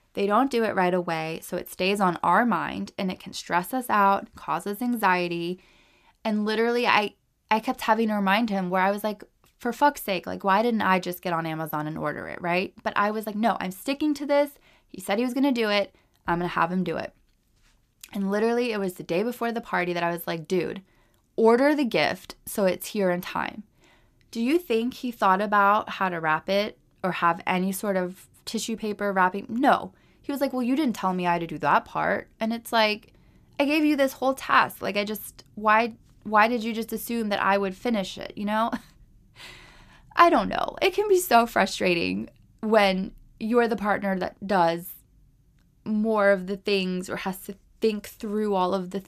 they don't do it right away, so it stays on our mind and it can stress us out, causes anxiety. And literally I I kept having to remind him where I was like for fuck's sake, like why didn't I just get on Amazon and order it, right? But I was like, no, I'm sticking to this. He said he was going to do it. I'm going to have him do it. And literally it was the day before the party that I was like, dude, order the gift so it's here in time. Do you think he thought about how to wrap it or have any sort of tissue paper wrapping? No. He was like, "Well, you didn't tell me I to do that part." And it's like, "I gave you this whole task. Like, I just why why did you just assume that I would finish it, you know?" I don't know. It can be so frustrating when you're the partner that does more of the things or has to Think through all of the